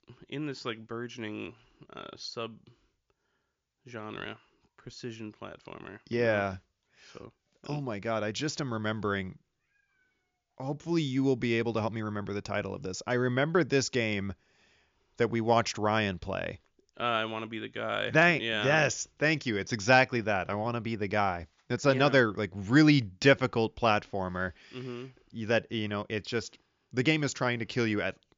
in this, like, burgeoning uh, sub. Genre, precision platformer. Yeah. So. um. Oh my God, I just am remembering. Hopefully, you will be able to help me remember the title of this. I remember this game, that we watched Ryan play. Uh, I want to be the guy. Thank. Yes. Thank you. It's exactly that. I want to be the guy. It's another like really difficult platformer. Mm -hmm. That you know, it's just the game is trying to kill you at